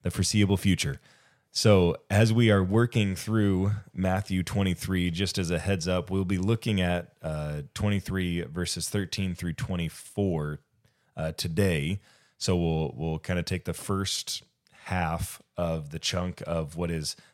the foreseeable future. So as we are working through Matthew 23, just as a heads up, we'll be looking at uh, 23 verses 13 through 24. Uh, today so we'll we'll kind of take the first half of the chunk of what is